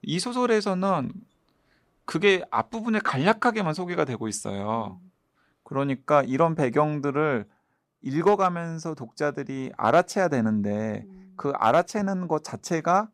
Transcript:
이 소설에서는 그게 앞부분에 간략하게만 소개가 되고 있어요. 음. 그러니까 이런 배경들을 읽어가면서 독자들이 알아채야 되는데 그 알아채는 것 자체가